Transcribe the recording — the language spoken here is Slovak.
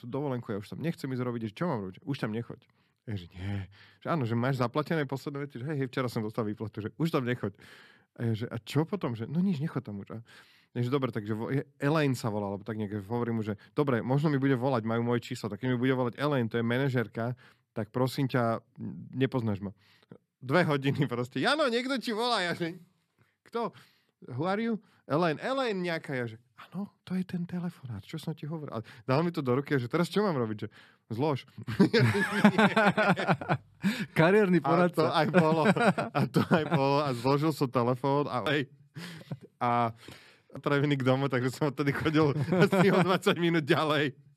dovolenku ja už tam nechcem ísť robiť, čo mám robiť, už tam nechoď. Ja že nie, že áno, že máš zaplatené posledné veci, že hej, hej včera som dostal výplatu, že už tam nechoď. A, je, že, a čo potom, že no nič, tam už. A... Takže dobre, takže vo, je, Elaine sa volá, lebo tak nejak hovorím mu, že dobre, možno mi bude volať, majú moje číslo, tak keď mi bude volať Elaine, to je manažerka, tak prosím ťa, nepoznáš ma. Dve hodiny proste. Áno, niekto ti volá, ja že... Kto? Who are you? Elaine. Elaine nejaká, ja že... Áno, to je ten telefonát, čo som ti hovoril. A dal mi to do ruky, a že teraz čo mám robiť? Že, zlož. Kariérny poradca. A to aj bolo. A to aj bolo. A zložil som telefón a... Ej. A a trajviny k domu, takže som odtedy chodil s ním 20 minút ďalej.